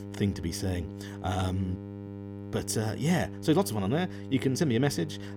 thing to be saying. Um, but, uh, yeah, so lots of fun on there. You can send me a message.